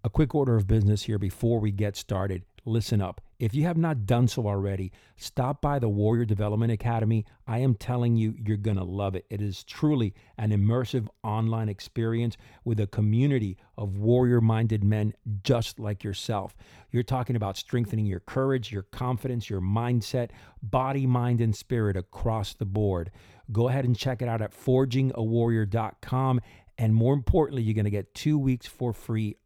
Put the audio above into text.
A quick order of business here before we get started. Listen up. If you have not done so already, stop by the Warrior Development Academy. I am telling you, you're going to love it. It is truly an immersive online experience with a community of warrior minded men just like yourself. You're talking about strengthening your courage, your confidence, your mindset, body, mind, and spirit across the board. Go ahead and check it out at forgingawarrior.com. And more importantly, you're going to get two weeks for free